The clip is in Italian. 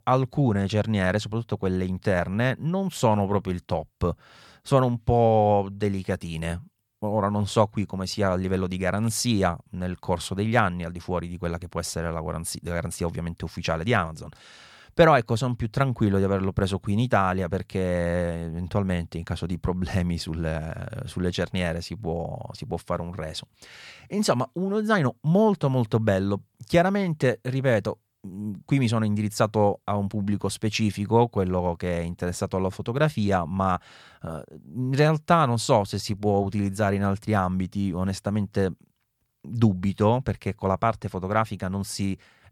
alcune cerniere soprattutto quelle interne non sono proprio il top sono un po' delicatine ora non so qui come sia a livello di garanzia nel corso degli anni al di fuori di quella che può essere la garanzia, la garanzia ovviamente ufficiale di amazon però ecco, sono più tranquillo di averlo preso qui in Italia perché eventualmente in caso di problemi sulle, sulle cerniere si può, si può fare un reso. Insomma, uno zaino molto molto bello. Chiaramente, ripeto, qui mi sono indirizzato a un pubblico specifico, quello che è interessato alla fotografia, ma in realtà non so se si può utilizzare in altri ambiti, onestamente... Dubito perché con la parte fotografica non si,